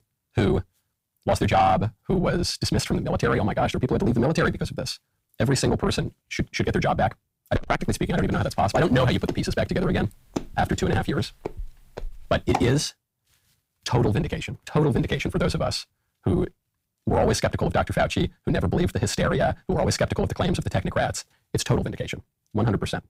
who lost their job, who was dismissed from the military—oh my gosh, there are people who had to leave the military because of this. Every single person should should get their job back. I don't, practically speaking, I don't even know how that's possible. I don't know how you put the pieces back together again after two and a half years, but it is. Total vindication, total vindication for those of us who were always skeptical of Dr. Fauci, who never believed the hysteria, who were always skeptical of the claims of the technocrats. It's total vindication,